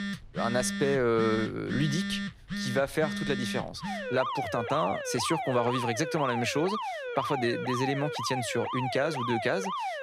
un aspect euh, ludique qui va faire toute la différence. Là, pour Tintin, c'est sûr qu'on va revivre exactement la même chose, parfois des, des éléments qui tiennent sur une case ou deux cases,